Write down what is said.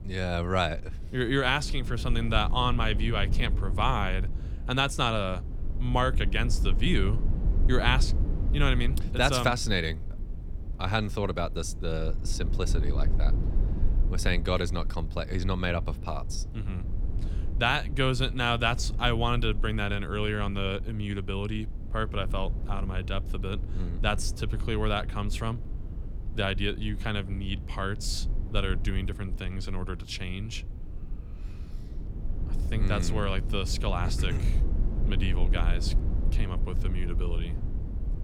yeah right you're, you're asking for something that on my view i can't provide and that's not a mark against the view you're asking you know what i mean it's, that's um, fascinating i hadn't thought about this the simplicity like that we're saying god is not complex. he's not made up of parts mm-hmm. that goes now that's i wanted to bring that in earlier on the immutability Part, but I felt out of my depth a bit. Mm-hmm. That's typically where that comes from. The idea that you kind of need parts that are doing different things in order to change. I think mm. that's where like the scholastic medieval guys came up with the mutability.